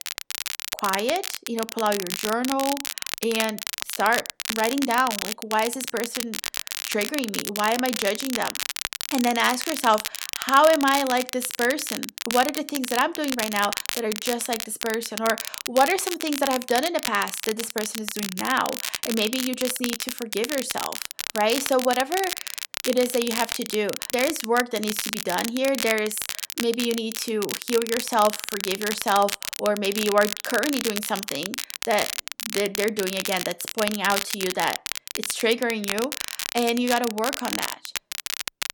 Quiet, you know, pull out your journal and start writing down like, why is this person triggering me? Why am I judging them? And then ask yourself, how am I like this person? What are the things that I'm doing right now that are just like this person? Or what are some things that I've done in the past that this person is doing now? And maybe you just need to forgive yourself, right? So, whatever it is that you have to do, there is work that needs to be done here. There is Maybe you need to heal yourself, forgive yourself, or maybe you are currently doing something that they're doing again that's pointing out to you that it's triggering you and you got to work on that.